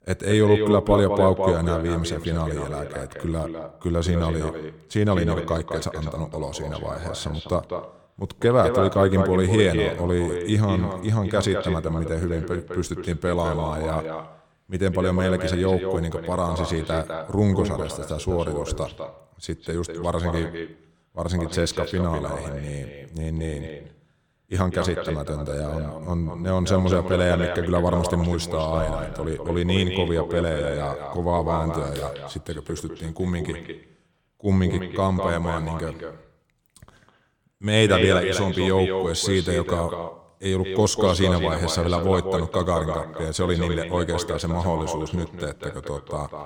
että ei ollut kyllä paljon paukkuja enää viimeisen finaalin jälkeen, kyllä, kyllä siinä oli siinä oli kaikkea kaikkeensa antanut olo siinä vaiheessa, mutta, mutta kevät oli kaikin puolin hieno, oli ihan, ihan käsittämätön, miten hyvin pystyttiin pelaamaan ja miten paljon meilläkin se joukkue niin paransi siitä runkosarjasta sitä suoritusta, sitten just varsinkin, varsinkin finaaleihin niin, niin, niin, ihan käsittämätöntä ja on, on, ne on semmoisia pelejä, mitkä kyllä varmasti muistaa aina, oli, oli, niin kovia pelejä ja kovaa vääntöä ja sittenkö pystyttiin kumminkin, kumminkin kampeamaan niin meitä vielä isompi joukkue siitä, joka ei ollut koskaan siinä vaiheessa vielä voittanut kakarin kappia. Se oli niille oikeastaan se mahdollisuus nyt, että kun tota,